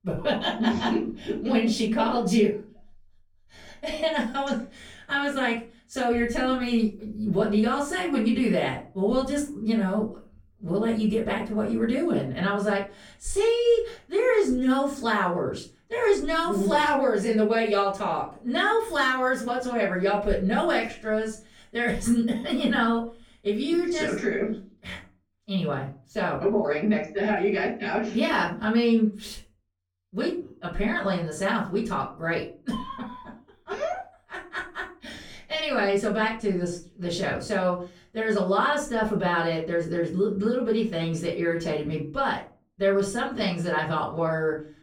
when she called you. And I was, I was like, So you're telling me, what do y'all say when you do that? Well, we'll just, you know. We'll let you get back to what you were doing, and I was like, "See, there is no flowers. There is no flowers in the way y'all talk. No flowers whatsoever. Y'all put no extras. There isn't, you know. If you it's just so true. Anyway, so oh, boring next to how you guys talk. Yeah, I mean, we apparently in the south we talk great. Anyway, so back to the the show. So there's a lot of stuff about it. There's there's l- little bitty things that irritated me, but there was some things that I thought were